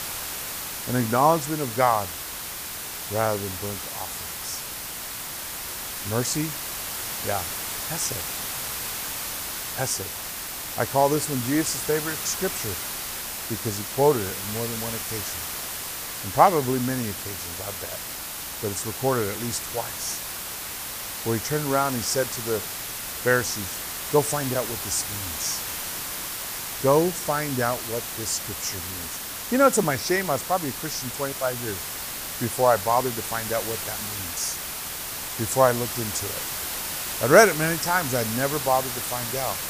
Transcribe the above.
an acknowledgement of God. Rather than burnt offerings. Mercy? Yeah. Hesed. Hesed. I call this one Jesus' favorite scripture because he quoted it on more than one occasion, and probably many occasions, I bet. But it's recorded at least twice. Where he turned around and he said to the Pharisees, Go find out what this means. Go find out what this scripture means. You know, to my shame, I was probably a Christian 25 years. Before I bothered to find out what that means, before I looked into it, I'd read it many times. I'd never bothered to find out.